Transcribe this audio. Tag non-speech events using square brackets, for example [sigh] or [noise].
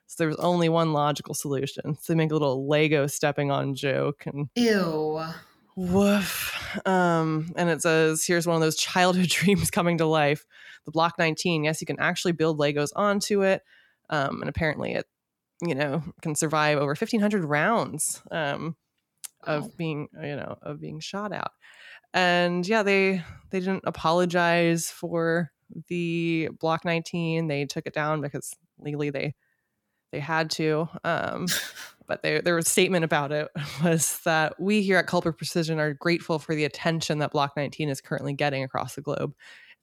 So there was only one logical solution. So they make a little Lego stepping on joke and ew woof um and it says here's one of those childhood dreams coming to life the block 19 yes you can actually build legos onto it um and apparently it you know can survive over 1500 rounds um of being you know of being shot out and yeah they they didn't apologize for the block 19 they took it down because legally they they had to um [laughs] But their, their statement about it was that we here at Culper Precision are grateful for the attention that Block 19 is currently getting across the globe.